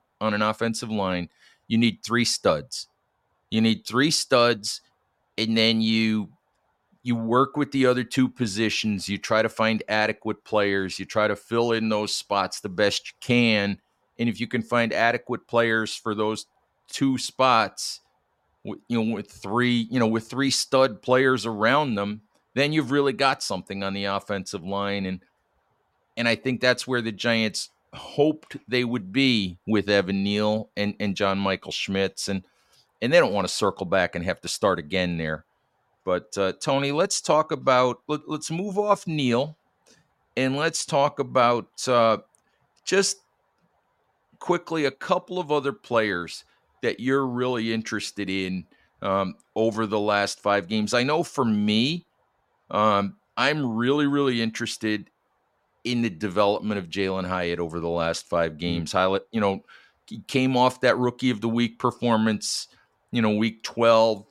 on an offensive line, you need three studs. You need three studs, and then you. You work with the other two positions. You try to find adequate players. You try to fill in those spots the best you can. And if you can find adequate players for those two spots, you know, with three, you know, with three stud players around them, then you've really got something on the offensive line. And and I think that's where the Giants hoped they would be with Evan Neal and and John Michael Schmitz, and and they don't want to circle back and have to start again there but uh, tony let's talk about let, let's move off neil and let's talk about uh, just quickly a couple of other players that you're really interested in um, over the last five games i know for me um, i'm really really interested in the development of jalen hyatt over the last five games hyatt mm-hmm. you know he came off that rookie of the week performance You know, week twelve,